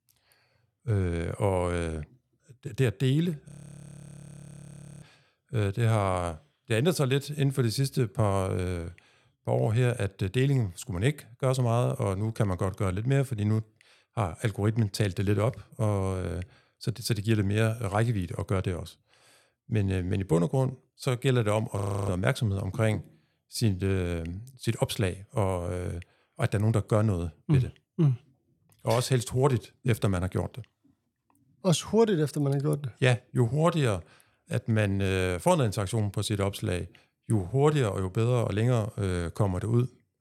Og det at dele Det har... Det har ændret sig lidt inden for de sidste par, øh, par år her, at øh, delingen skulle man ikke gøre så meget, og nu kan man godt gøre lidt mere, fordi nu har algoritmen talt det lidt op, og, øh, så, det, så det giver det mere rækkevidde at gøre det også. Men, øh, men i bund og grund så gælder det om at noget opmærksomhed omkring sit, øh, sit opslag, og, øh, og at der er nogen, der gør noget ved mm. det. Og mm. også helst hurtigt, efter man har gjort det. Også hurtigt, efter man har gjort det. Ja, jo hurtigere at man øh, får en interaktion på sit opslag, jo hurtigere og jo bedre og længere øh, kommer det ud.